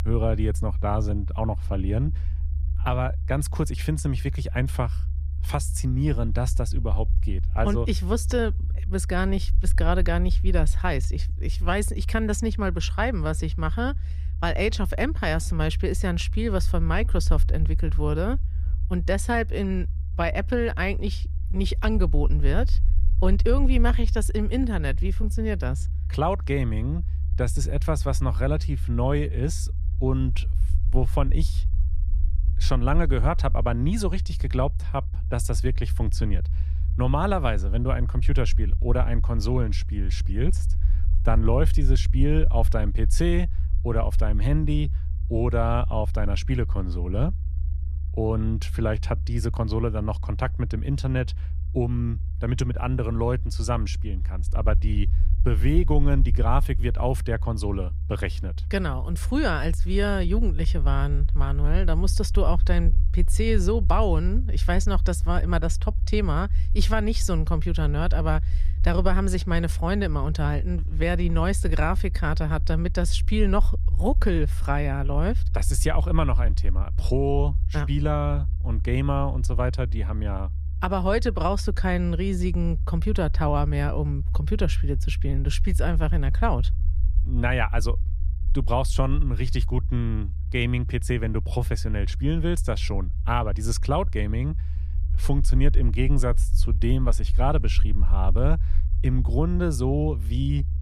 Hörer, die jetzt noch da sind, auch noch verlieren. Aber ganz kurz, ich finde es nämlich wirklich einfach faszinierend, dass das überhaupt geht. Also, und ich wusste bis, gar nicht, bis gerade gar nicht, wie das heißt. Ich, ich weiß, ich kann das nicht mal beschreiben, was ich mache, weil Age of Empires zum Beispiel ist ja ein Spiel, was von Microsoft entwickelt wurde und deshalb in, bei Apple eigentlich nicht angeboten wird. Und irgendwie mache ich das im Internet. Wie funktioniert das? Cloud Gaming, das ist etwas, was noch relativ neu ist und f- wovon ich. Schon lange gehört habe, aber nie so richtig geglaubt habe, dass das wirklich funktioniert. Normalerweise, wenn du ein Computerspiel oder ein Konsolenspiel spielst, dann läuft dieses Spiel auf deinem PC oder auf deinem Handy oder auf deiner Spielekonsole und vielleicht hat diese Konsole dann noch Kontakt mit dem Internet. Um, damit du mit anderen Leuten zusammenspielen kannst. Aber die Bewegungen, die Grafik wird auf der Konsole berechnet. Genau. Und früher, als wir Jugendliche waren, Manuel, da musstest du auch dein PC so bauen. Ich weiß noch, das war immer das Top-Thema. Ich war nicht so ein Computer-Nerd, aber darüber haben sich meine Freunde immer unterhalten, wer die neueste Grafikkarte hat, damit das Spiel noch ruckelfreier läuft. Das ist ja auch immer noch ein Thema. Pro-Spieler ja. und Gamer und so weiter, die haben ja. Aber heute brauchst du keinen riesigen Computertower mehr, um Computerspiele zu spielen. Du spielst einfach in der Cloud. Naja, also du brauchst schon einen richtig guten Gaming-PC, wenn du professionell spielen willst. Das schon. Aber dieses Cloud-Gaming funktioniert im Gegensatz zu dem, was ich gerade beschrieben habe, im Grunde so wie